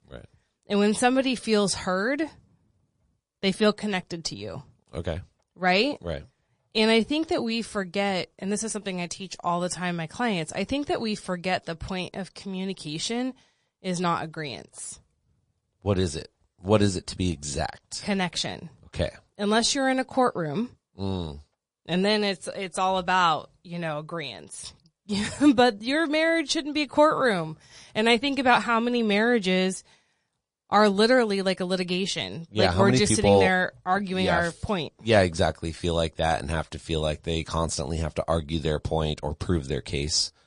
Right. And when somebody feels heard, they feel connected to you. Okay. Right? Right and i think that we forget and this is something i teach all the time my clients i think that we forget the point of communication is not agreements what is it what is it to be exact connection okay unless you're in a courtroom mm. and then it's it's all about you know grants but your marriage shouldn't be a courtroom and i think about how many marriages are literally like a litigation. Yeah, like we're just sitting there arguing yeah, our point. F- yeah, exactly. Feel like that and have to feel like they constantly have to argue their point or prove their case.